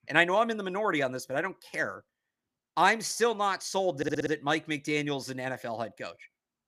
And I know I'm in the minority on this, but I don't care. I'm still not sold that Mike McDaniel's an NFL head coach.